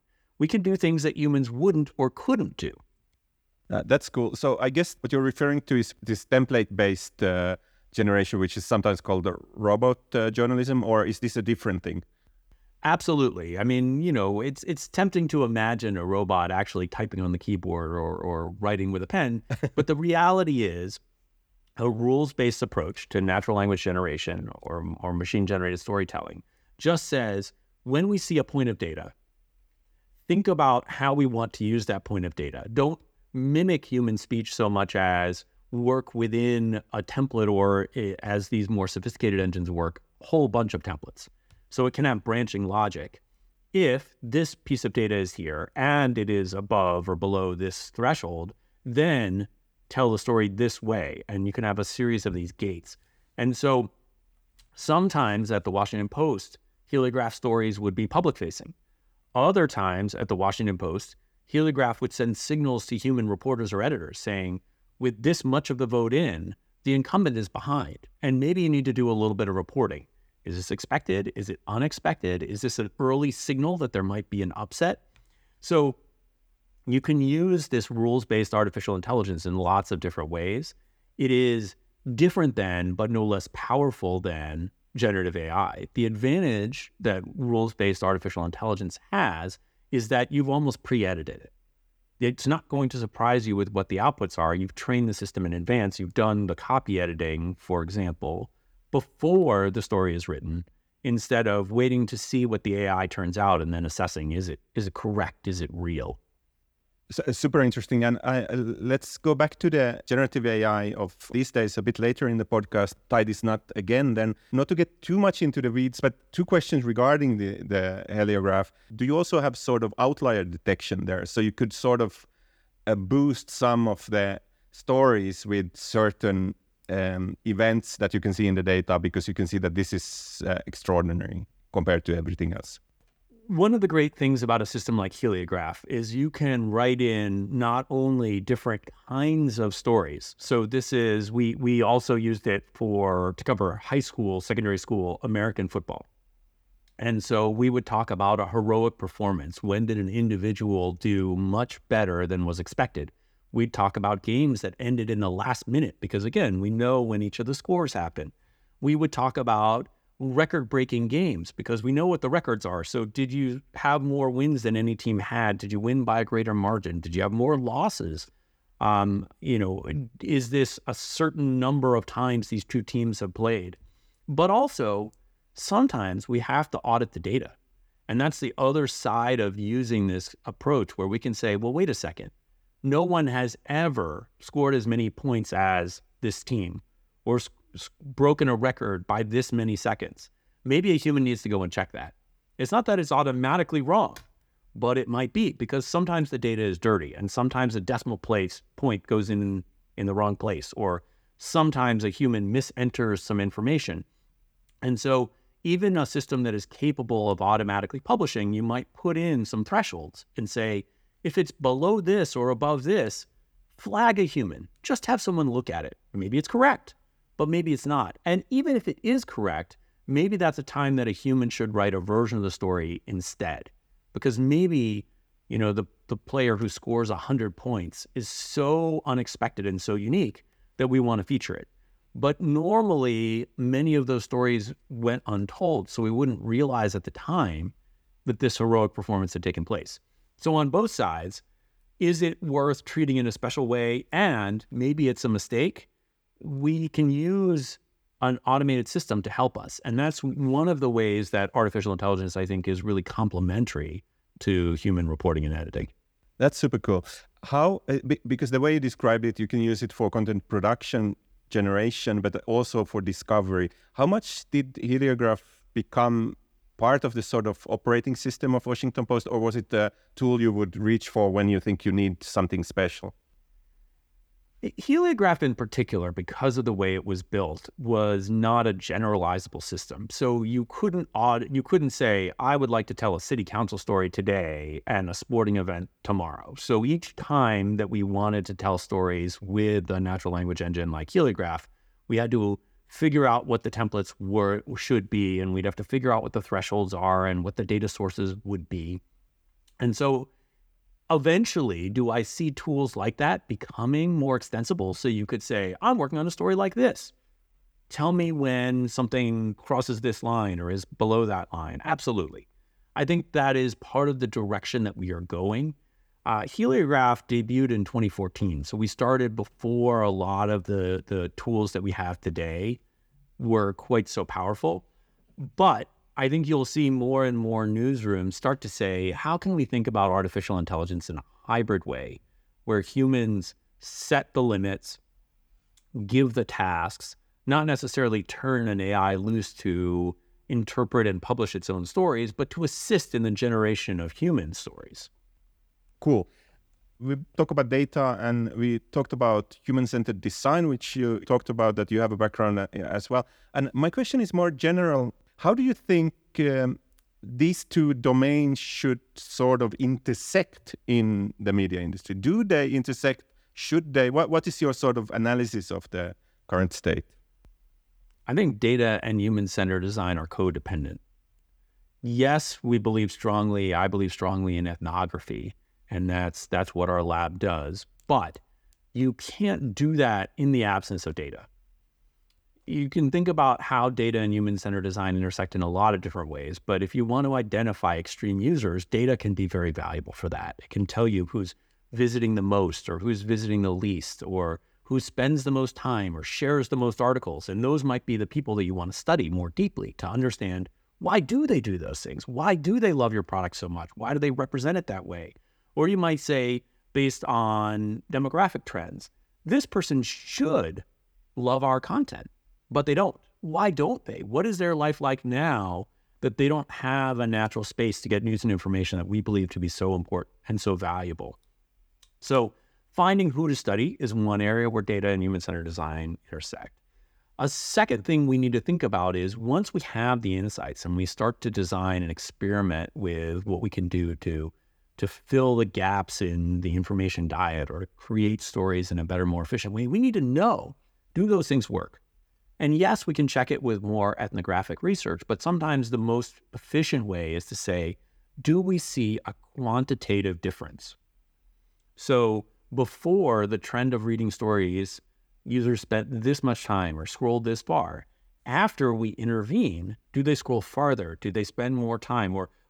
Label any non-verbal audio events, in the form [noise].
We can do things that humans wouldn't or couldn't do. Uh, that's cool. So, I guess what you're referring to is this template based uh, generation, which is sometimes called robot uh, journalism, or is this a different thing? Absolutely. I mean, you know, it's, it's tempting to imagine a robot actually typing on the keyboard or, or writing with a pen. [laughs] but the reality is a rules based approach to natural language generation or, or machine generated storytelling just says when we see a point of data, Think about how we want to use that point of data. Don't mimic human speech so much as work within a template or, as these more sophisticated engines work, a whole bunch of templates. So it can have branching logic. If this piece of data is here and it is above or below this threshold, then tell the story this way. And you can have a series of these gates. And so sometimes at the Washington Post, heliograph stories would be public facing. Other times at the Washington Post, Heliograph would send signals to human reporters or editors saying, with this much of the vote in, the incumbent is behind. And maybe you need to do a little bit of reporting. Is this expected? Is it unexpected? Is this an early signal that there might be an upset? So you can use this rules based artificial intelligence in lots of different ways. It is different than, but no less powerful than, Generative AI. The advantage that rules based artificial intelligence has is that you've almost pre edited it. It's not going to surprise you with what the outputs are. You've trained the system in advance. You've done the copy editing, for example, before the story is written, instead of waiting to see what the AI turns out and then assessing is it, is it correct? Is it real? So, super interesting. And uh, let's go back to the generative AI of these days a bit later in the podcast. tie this not again, then, not to get too much into the weeds, but two questions regarding the, the heliograph. Do you also have sort of outlier detection there? So you could sort of uh, boost some of the stories with certain um, events that you can see in the data because you can see that this is uh, extraordinary compared to everything else one of the great things about a system like heliograph is you can write in not only different kinds of stories so this is we we also used it for to cover high school secondary school american football and so we would talk about a heroic performance when did an individual do much better than was expected we'd talk about games that ended in the last minute because again we know when each of the scores happen we would talk about Record breaking games because we know what the records are. So, did you have more wins than any team had? Did you win by a greater margin? Did you have more losses? Um, you know, is this a certain number of times these two teams have played? But also, sometimes we have to audit the data. And that's the other side of using this approach where we can say, well, wait a second. No one has ever scored as many points as this team or scored. Broken a record by this many seconds. Maybe a human needs to go and check that. It's not that it's automatically wrong, but it might be because sometimes the data is dirty, and sometimes a decimal place point goes in in the wrong place, or sometimes a human misenters some information. And so, even a system that is capable of automatically publishing, you might put in some thresholds and say if it's below this or above this, flag a human. Just have someone look at it. Or maybe it's correct but maybe it's not and even if it is correct maybe that's a time that a human should write a version of the story instead because maybe you know the, the player who scores 100 points is so unexpected and so unique that we want to feature it but normally many of those stories went untold so we wouldn't realize at the time that this heroic performance had taken place so on both sides is it worth treating in a special way and maybe it's a mistake we can use an automated system to help us. And that's one of the ways that artificial intelligence, I think, is really complementary to human reporting and editing. That's super cool. How, because the way you described it, you can use it for content production generation, but also for discovery. How much did Heliograph become part of the sort of operating system of Washington Post, or was it a tool you would reach for when you think you need something special? Heliograph in particular, because of the way it was built, was not a generalizable system. So you couldn't odd you couldn't say, I would like to tell a city council story today and a sporting event tomorrow. So each time that we wanted to tell stories with a natural language engine like Heliograph, we had to figure out what the templates were should be, and we'd have to figure out what the thresholds are and what the data sources would be. And so Eventually, do I see tools like that becoming more extensible? So you could say, "I'm working on a story like this. Tell me when something crosses this line or is below that line." Absolutely, I think that is part of the direction that we are going. Uh, HelioGraph debuted in 2014, so we started before a lot of the the tools that we have today were quite so powerful, but. I think you'll see more and more newsrooms start to say, how can we think about artificial intelligence in a hybrid way where humans set the limits, give the tasks, not necessarily turn an AI loose to interpret and publish its own stories, but to assist in the generation of human stories. Cool. We talk about data and we talked about human centered design, which you talked about, that you have a background as well. And my question is more general. How do you think um, these two domains should sort of intersect in the media industry? Do they intersect? Should they? What, what is your sort of analysis of the current state? I think data and human centered design are codependent. Yes, we believe strongly, I believe strongly in ethnography, and that's, that's what our lab does. But you can't do that in the absence of data. You can think about how data and human centered design intersect in a lot of different ways, but if you want to identify extreme users, data can be very valuable for that. It can tell you who's visiting the most or who's visiting the least or who spends the most time or shares the most articles, and those might be the people that you want to study more deeply to understand why do they do those things? Why do they love your product so much? Why do they represent it that way? Or you might say based on demographic trends, this person should love our content. But they don't. Why don't they? What is their life like now that they don't have a natural space to get news and information that we believe to be so important and so valuable? So, finding who to study is one area where data and human centered design intersect. A second thing we need to think about is once we have the insights and we start to design and experiment with what we can do to, to fill the gaps in the information diet or to create stories in a better, more efficient way, we need to know do those things work? And yes, we can check it with more ethnographic research, but sometimes the most efficient way is to say, do we see a quantitative difference? So before the trend of reading stories, users spent this much time or scrolled this far. After we intervene, do they scroll farther? Do they spend more time? Or,